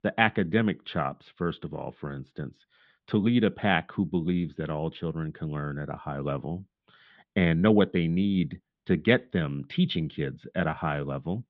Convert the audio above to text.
the academic chops first of all for instance to lead a pack who believes that all children can learn at a high level and know what they need to get them teaching kids at a high level